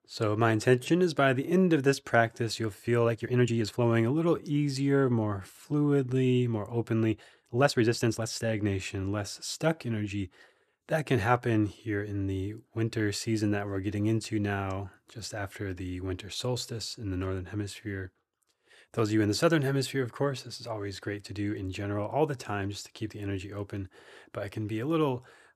So, my intention is by the end of this practice, you'll feel like your energy is flowing a little easier, more fluidly, more openly, less resistance, less stagnation, less stuck energy. That can happen here in the winter season that we're getting into now, just after the winter solstice in the northern hemisphere. Those of you in the southern hemisphere, of course, this is always great to do in general, all the time, just to keep the energy open. But it can be a little,